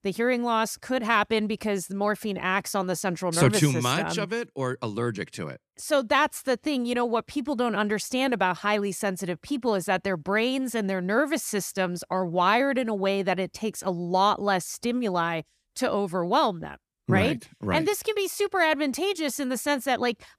the hearing loss could happen because the morphine acts on the central nervous. So too system. much of it or allergic to it. So that's the thing. You know, what people don't understand about highly sensitive people is that their brains and their nervous systems are wired in a way that it takes a lot less stimuli to overwhelm them. Right? right right and this can be super advantageous in the sense that like